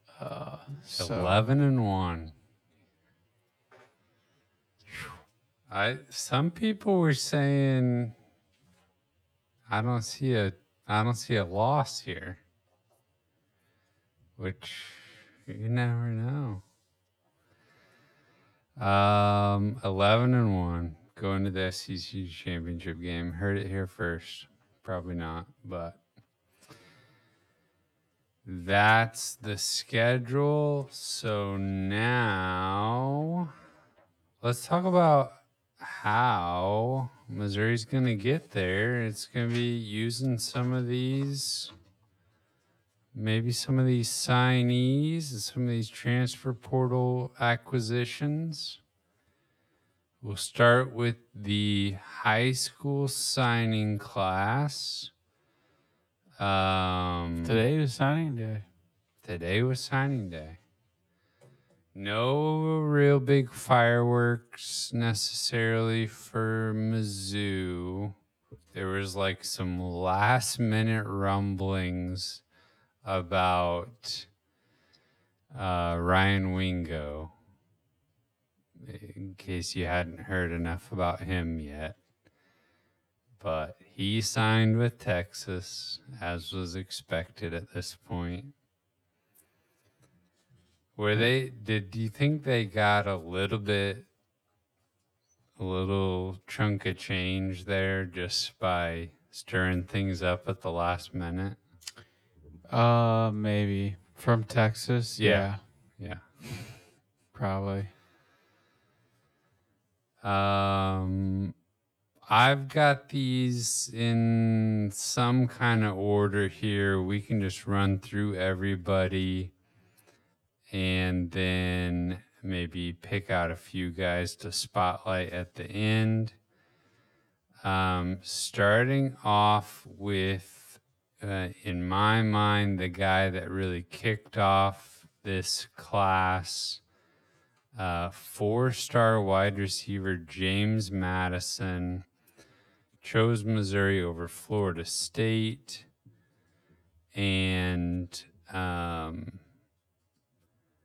uh, so. 11 and one I some people were saying I don't see a I don't see a loss here, which you never know. Um, Eleven and one going to the SEC championship game. Heard it here first, probably not, but that's the schedule. So now let's talk about how Missouri's going to get there. It's going to be using some of these, maybe some of these signees and some of these transfer portal acquisitions. We'll start with the high school signing class. Um, today was signing day. Today was signing day. No real big fireworks necessarily for Mizzou. There was like some last-minute rumblings about uh, Ryan Wingo, in case you hadn't heard enough about him yet. But he signed with Texas, as was expected at this point. Were they? Did you think they got a little bit, a little chunk of change there just by stirring things up at the last minute? Uh, maybe from Texas. Yeah, yeah, yeah. probably. Um. I've got these in some kind of order here. We can just run through everybody and then maybe pick out a few guys to spotlight at the end. Um, starting off with, uh, in my mind, the guy that really kicked off this class uh, four star wide receiver James Madison chose Missouri over Florida State. And um,